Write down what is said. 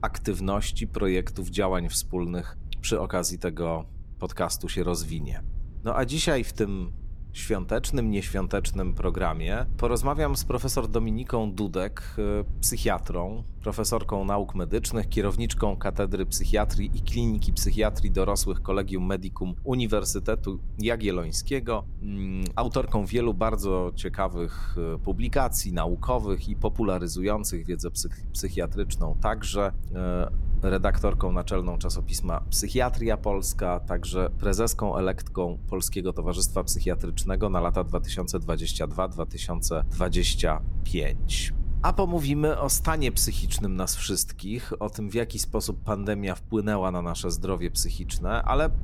aktywności, projektów, działań wspólnych przy okazji tego podcastu się rozwinie. No a dzisiaj w tym świątecznym, nieświątecznym programie porozmawiam z profesor Dominiką Dudek, psychiatrą, profesorką nauk medycznych, kierowniczką katedry Psychiatrii i Kliniki Psychiatrii dorosłych Kolegium Medicum Uniwersytetu Jagiellońskiego, autorką wielu bardzo ciekawych publikacji, naukowych i popularyzujących wiedzę psych- psychiatryczną, także. Redaktorką naczelną czasopisma Psychiatria Polska, także prezeską elektką Polskiego Towarzystwa Psychiatrycznego na lata 2022-2025. A pomówimy o stanie psychicznym nas wszystkich, o tym, w jaki sposób pandemia wpłynęła na nasze zdrowie psychiczne, ale